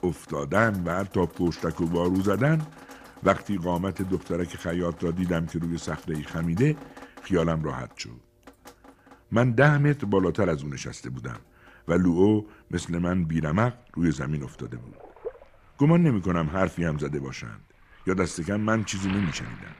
افتادن و تا پشتک و بارو زدن، وقتی قامت دخترک خیاط را دیدم که روی سخره خمیده خیالم راحت شد من ده متر بالاتر از اون نشسته بودم و لوئو مثل من بیرمق روی زمین افتاده بود گمان نمیکنم حرفی هم زده باشند یا دست من چیزی نمی شنیدم.